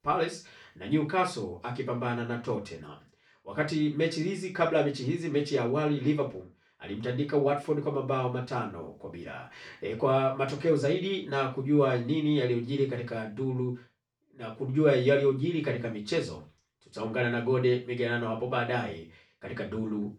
na newcastle akipambana na totenham wakati mechi hizi kabla ya mechi hizi mechi ya awali liverpool alimtandika watford kwa mabao matano kwa bila e, kwa matokeo zaidi na kujua nini katika dulu, na kujua yaliyojiri katika michezo tutaungana na gode namigarano hapo baadaye katika dulu